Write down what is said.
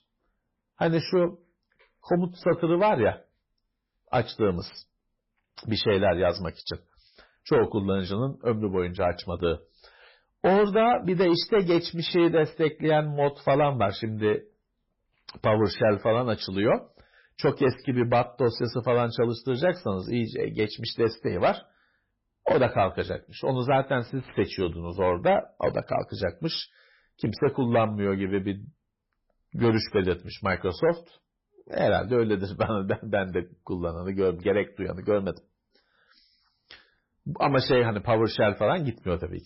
şu komut satırı var ya açtığımız bir şeyler yazmak için. Çoğu kullanıcının ömrü boyunca açmadığı Orada bir de işte geçmişi destekleyen mod falan var. Şimdi PowerShell falan açılıyor. Çok eski bir bat dosyası falan çalıştıracaksanız iyice geçmiş desteği var. O da kalkacakmış. Onu zaten siz seçiyordunuz orada. O da kalkacakmış. Kimse kullanmıyor gibi bir görüş belirtmiş Microsoft. Herhalde öyledir. Ben de kullananı gör, gerek duyanı görmedim. Ama şey hani PowerShell falan gitmiyor tabii